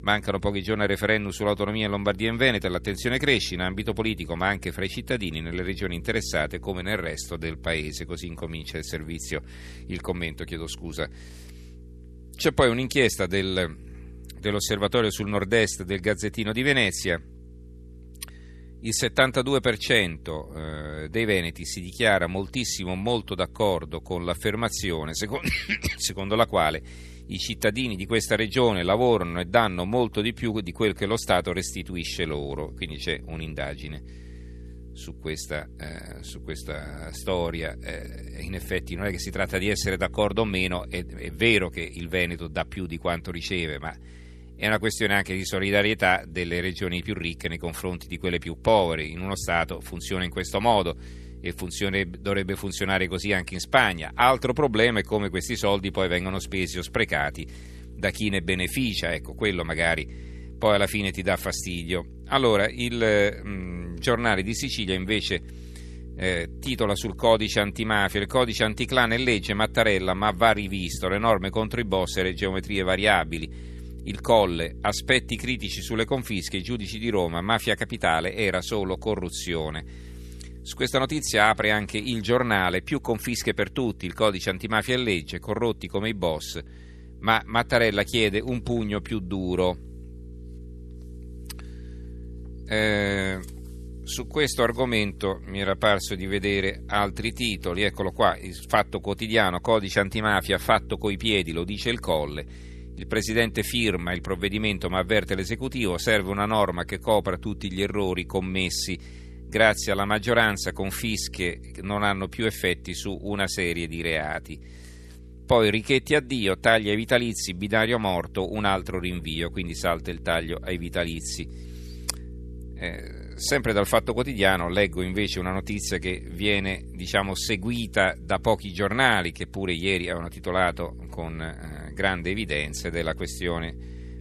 Mancano pochi giorni al referendum sull'autonomia in Lombardia e in Veneto, l'attenzione cresce in ambito politico ma anche fra i cittadini, nelle regioni interessate come nel resto del paese. Così incomincia il servizio, il commento, chiedo scusa. C'è poi un'inchiesta del, dell'Osservatorio sul Nord-Est del Gazzettino di Venezia. Il 72% dei veneti si dichiara moltissimo molto d'accordo con l'affermazione secondo, secondo la quale i cittadini di questa regione lavorano e danno molto di più di quel che lo Stato restituisce loro. Quindi c'è un'indagine. Su questa, eh, su questa storia. Eh, in effetti non è che si tratta di essere d'accordo o meno, è, è vero che il Veneto dà più di quanto riceve, ma è una questione anche di solidarietà delle regioni più ricche nei confronti di quelle più povere. In uno Stato funziona in questo modo e funziona, dovrebbe funzionare così anche in Spagna. Altro problema è come questi soldi poi vengono spesi o sprecati da chi ne beneficia, ecco, quello magari poi alla fine ti dà fastidio. Allora, il mh, giornale di Sicilia invece eh, titola sul codice antimafia. Il codice anticlan è legge Mattarella, ma va rivisto, le norme contro i boss e le geometrie variabili. Il colle aspetti critici sulle confische. I giudici di Roma, mafia capitale era solo corruzione. Su questa notizia apre anche il giornale Più confische per tutti. Il codice antimafia è legge corrotti come i boss. Ma Mattarella chiede un pugno più duro. Eh, su questo argomento mi era parso di vedere altri titoli. Eccolo qua. Il fatto quotidiano, codice antimafia fatto coi piedi, lo dice il colle. Il presidente firma il provvedimento ma avverte l'esecutivo. Serve una norma che copra tutti gli errori commessi grazie alla maggioranza confische che non hanno più effetti su una serie di reati. Poi Richetti addio, taglia ai vitalizi, binario morto, un altro rinvio. Quindi salta il taglio ai vitalizi. Eh, sempre dal fatto quotidiano, leggo invece una notizia che viene diciamo, seguita da pochi giornali, che pure ieri hanno titolato con eh, grande evidenza, della questione